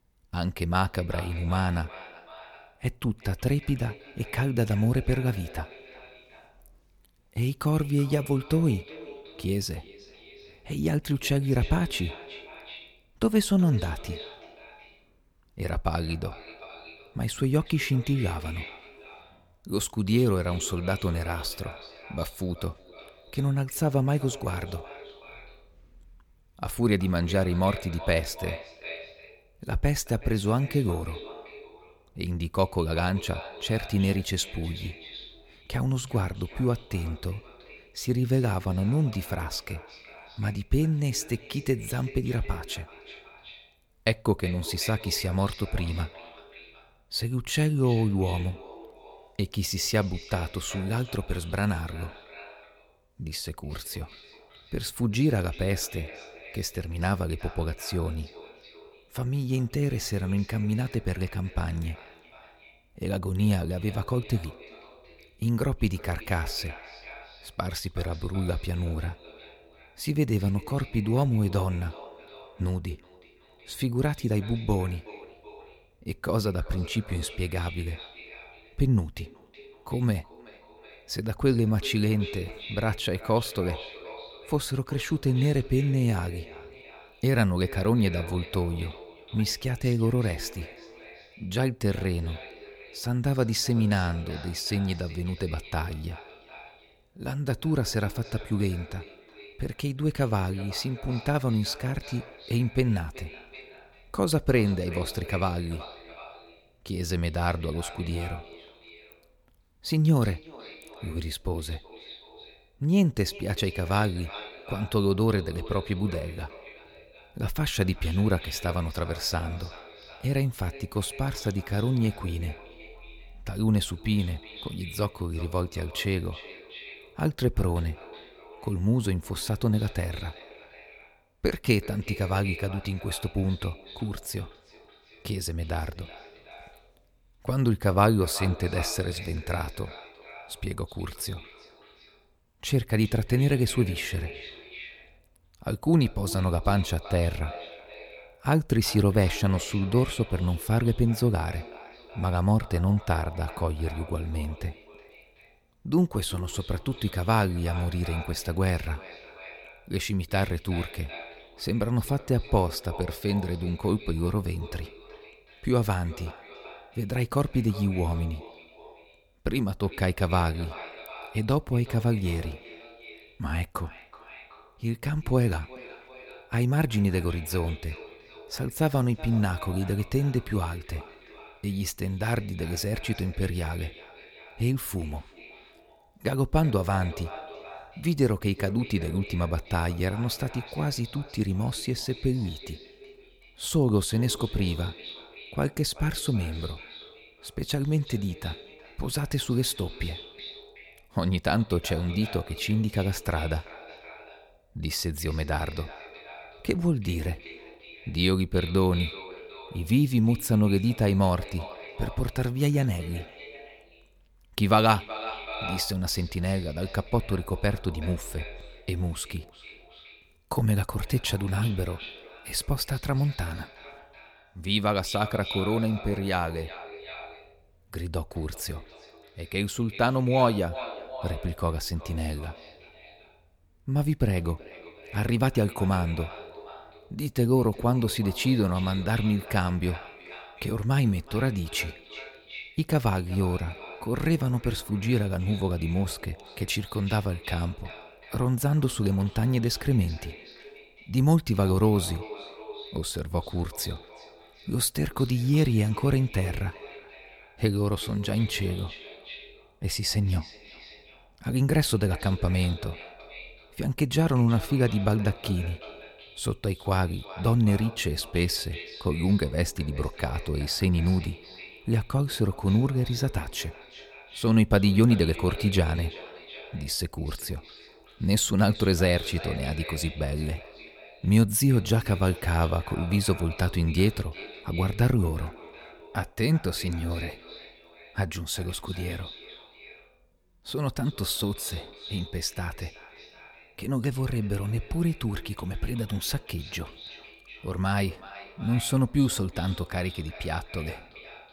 anche macabra e inumana è tutta trepida e calda d'amore per la vita e i corvi e gli avvoltoi chiese e gli altri uccelli rapaci dove sono andati era pallido ma i suoi occhi scintillavano. Lo scudiero era un soldato nerastro, baffuto, che non alzava mai lo sguardo. A furia di mangiare i morti di peste, la peste ha preso anche loro, e indicò con la lancia certi neri cespugli che a uno sguardo più attento si rivelavano non di frasche, ma di penne e stecchite zampe di rapace. Ecco che non si sa chi sia morto prima. Se l'uccello o l'uomo, e chi si sia buttato sull'altro per sbranarlo, disse Curzio. Per sfuggire alla peste che sterminava le popolazioni, famiglie intere s'erano incamminate per le campagne e l'agonia le aveva colte lì. In groppi di carcasse, sparsi per la brulla pianura, si vedevano corpi d'uomo e donna, nudi, sfigurati dai bubboni. E cosa da principio inspiegabile, pennuti, come se da quelle macilente braccia e costole fossero cresciute nere penne e ali. Erano le carogne da voltoio mischiate ai loro resti. Già il terreno s'andava disseminando dei segni d'avvenute battaglie. L'andatura s'era fatta più lenta perché i due cavalli si impuntavano in scarti e impennate. Cosa prende ai vostri cavalli? chiese Medardo allo scudiero Signore lui rispose Niente spiace ai cavalli quanto l'odore delle proprie budella La fascia di pianura che stavano attraversando era infatti cosparsa di carogne equine talune supine con gli zoccoli rivolti al cielo altre prone col muso infossato nella terra Perché tanti cavalli caduti in questo punto Curzio chiese Medardo quando il cavallo sente d'essere sventrato, spiegò Curzio, cerca di trattenere le sue viscere. Alcuni posano la pancia a terra, altri si rovesciano sul dorso per non farle penzolare, ma la morte non tarda a coglierli ugualmente. Dunque sono soprattutto i cavalli a morire in questa guerra. Le scimitarre turche sembrano fatte apposta per fendere d'un colpo i loro ventri. Più avanti vedrà i corpi degli uomini. Prima tocca ai cavalli e dopo ai cavalieri. Ma ecco, il campo è là. Ai margini dell'orizzonte salzavano i pinnacoli delle tende più alte e gli stendardi dell'esercito imperiale e il fumo. Galoppando avanti, videro che i caduti dell'ultima battaglia erano stati quasi tutti rimossi e seppelliti. Solo se ne scopriva qualche sparso membro specialmente dita, posate sulle stoppie. Ogni tanto c'è un dito che ci indica la strada, disse zio Medardo. Che vuol dire? Dio vi perdoni, i vivi muzzano le dita ai morti, per portar via gli anelli. Chi va là? disse una sentinella dal cappotto ricoperto di muffe e muschi. Come la corteccia d'un albero, esposta a tramontana. Viva la sacra corona imperiale! Gridò Curzio: "E che il sultano muoia!" replicò la sentinella. "Ma vi prego, arrivati al comando, dite loro quando si decidono a mandarmi il cambio, che ormai metto radici." I cavalli ora correvano per sfuggire alla nuvola di mosche che circondava il campo, ronzando sulle montagne d'escrementi. "Di molti valorosi," osservò Curzio, "lo sterco di ieri è ancora in terra." e loro son già in cielo, e si segnò. All'ingresso dell'accampamento fiancheggiarono una fila di baldacchini, sotto ai quali donne ricce e spesse, con lunghe vesti di broccato e i seni nudi, li accolsero con urla e risatacce. «Sono i padiglioni delle cortigiane», disse Curzio. «Nessun altro esercito ne ha di così belle». Mio zio già cavalcava, col viso voltato indietro, a guardar loro. «Attento, signore!» Aggiunse lo scudiero. Sono tanto sozze e impestate che non le vorrebbero neppure i turchi come preda ad un saccheggio. Ormai non sono più soltanto cariche di piattole,